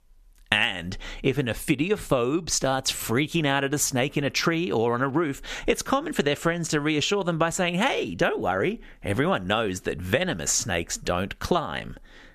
And if an ophidiophobe starts freaking out at a snake in a tree or on a roof, it's common for their friends to reassure them by saying, hey, don't worry, everyone knows that venomous snakes don't climb.